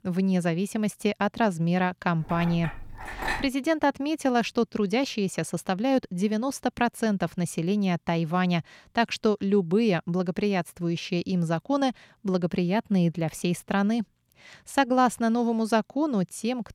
вне зависимости от размера компании. Президент отметила, что трудящиеся составляют 90% населения Тайваня, так что любые благоприятствующие им законы благоприятны и для всей страны. Согласно новому закону, тем,